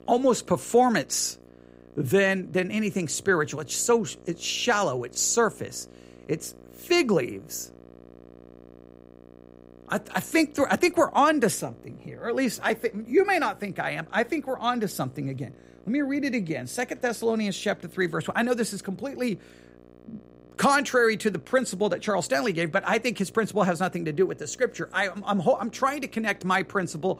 almost performance. Than than anything spiritual, it's so it's shallow, it's surface, it's fig leaves. I, I think through, I think we're on to something here, or at least I think you may not think I am. I think we're on to something again. Let me read it again. Second Thessalonians chapter three verse one. I know this is completely contrary to the principle that Charles Stanley gave, but I think his principle has nothing to do with the scripture. I, I'm, I'm I'm trying to connect my principle